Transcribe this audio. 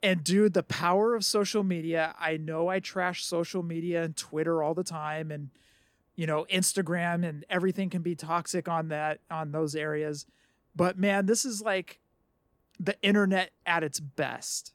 And dude, the power of social media. I know I trash social media and Twitter all the time and you know, Instagram and everything can be toxic on that on those areas. But man, this is like the internet at its best.